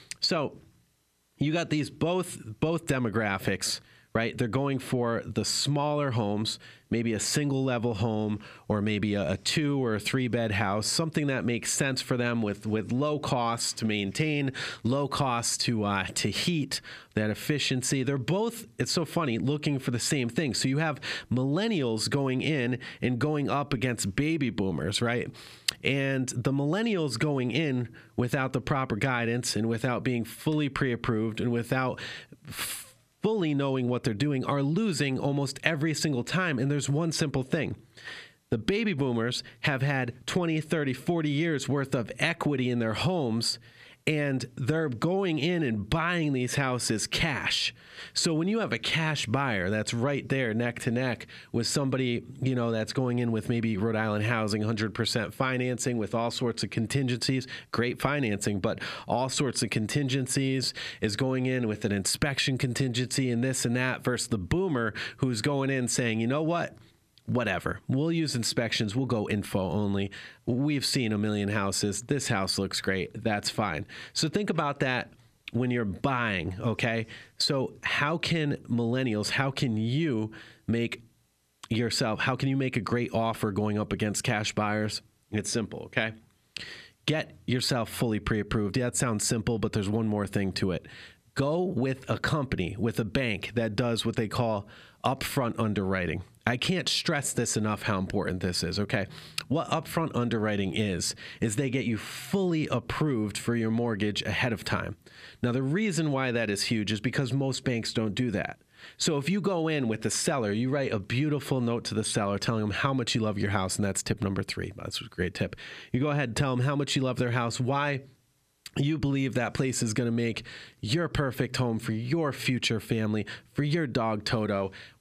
So you got these both both demographics, right? They're going for the smaller homes, maybe a single-level home, or maybe a, a two or a three-bed house, something that makes sense for them with with low costs to maintain, low cost to uh to heat. That efficiency, they're both, it's so funny, looking for the same thing. So you have millennials going in and going up against baby boomers, right? And the millennials going in without the proper guidance and without being fully pre approved and without f- fully knowing what they're doing are losing almost every single time. And there's one simple thing the baby boomers have had 20, 30, 40 years worth of equity in their homes and they're going in and buying these houses cash. So when you have a cash buyer that's right there neck to neck with somebody, you know, that's going in with maybe Rhode Island Housing 100% financing with all sorts of contingencies, great financing, but all sorts of contingencies is going in with an inspection contingency and this and that versus the boomer who's going in saying, "You know what? Whatever. We'll use inspections. We'll go info only." we've seen a million houses this house looks great that's fine so think about that when you're buying okay so how can millennials how can you make yourself how can you make a great offer going up against cash buyers it's simple okay get yourself fully pre-approved yeah it sounds simple but there's one more thing to it go with a company with a bank that does what they call upfront underwriting i can't stress this enough how important this is okay what upfront underwriting is, is they get you fully approved for your mortgage ahead of time. Now, the reason why that is huge is because most banks don't do that. So, if you go in with the seller, you write a beautiful note to the seller telling them how much you love your house. And that's tip number three. That's a great tip. You go ahead and tell them how much you love their house, why you believe that place is going to make your perfect home for your future family, for your dog Toto.